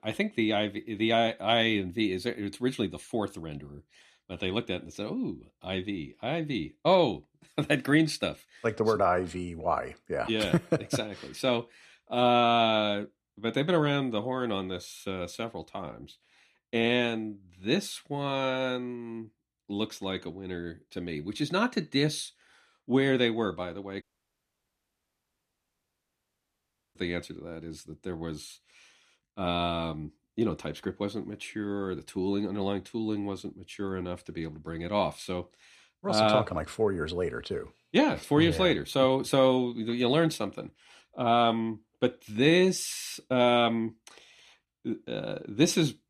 I think the, IV, the I, I and V is it's originally the fourth renderer, but they looked at it and said, "Ooh, Ivy, Ivy, oh, that green stuff." Like the word so, Ivy, yeah, yeah, exactly. So, uh, but they've been around the horn on this uh, several times. And this one looks like a winner to me, which is not to diss where they were, by the way, because of the answer to that is that there was, um, you know, TypeScript wasn't mature, the tooling, underlying tooling wasn't mature enough to be able to bring it off. So we're also uh, talking like four years later, too. Yeah, four yeah. years later. So, so you learn something. Um, but this. Um, uh, this is